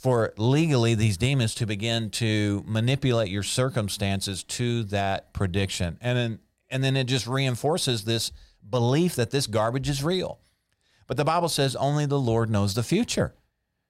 for legally these demons to begin to manipulate your circumstances to that prediction. And then, and then it just reinforces this belief that this garbage is real, but the Bible says only the Lord knows the future.